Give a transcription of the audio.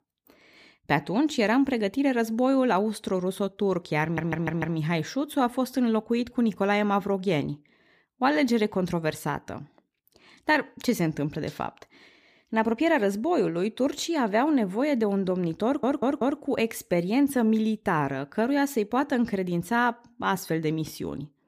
Pe atunci era în pregătire războiul austro-ruso-turc, iar Mihai Șuțu a fost înlocuit cu Nicolae Mavrogheni. O alegere controversată. Dar ce se întâmplă de fapt? În apropierea războiului, turcii aveau nevoie de un domnitor cu experiență militară, căruia să-i poată încredința astfel de misiuni.